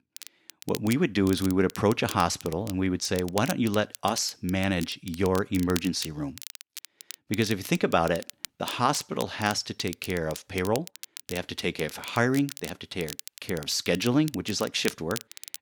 What we would do is we would approach a hospital and we would say, "Why don't you let us manage your emergency room?" Because if you think about it, the hospital has to take care of payroll, they have to take care of hiring, they have to take care of scheduling, which is like shift work,